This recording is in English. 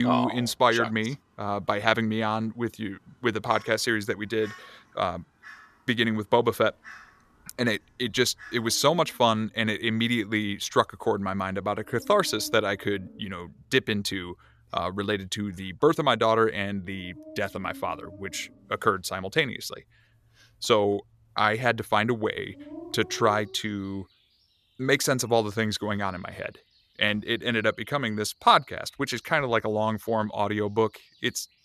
oh, inspired shucks. me uh, by having me on with you with the podcast series that we did, uh, beginning with Boba Fett. And it it just it was so much fun and it immediately struck a chord in my mind about a catharsis that I could, you know, dip into uh, related to the birth of my daughter and the death of my father, which occurred simultaneously. So I had to find a way to try to make sense of all the things going on in my head. And it ended up becoming this podcast, which is kind of like a long form audiobook. It's